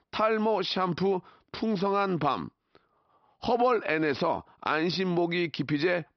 탈모 샴푸 풍성한 밤, 허벌엔에서 안심보기 기피제